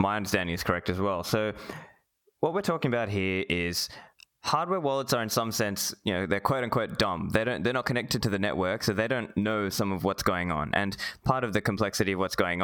my understanding is correct as well. So what we're talking about here is hardware wallets are in some sense, you know, they're quote-unquote dumb. They don't they're not connected to the network, so they don't know some of what's going on. And part of the complexity of what's going